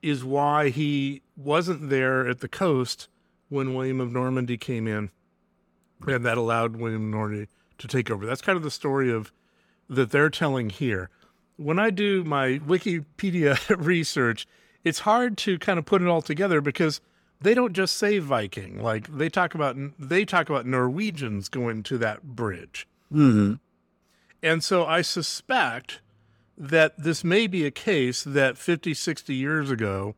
is why he wasn't there at the coast when william of normandy came in and that allowed william of normandy to take over that's kind of the story of that they're telling here when i do my wikipedia research it's hard to kind of put it all together because they don't just say viking like they talk about they talk about norwegians going to that bridge mm-hmm. and so i suspect that this may be a case that 50 60 years ago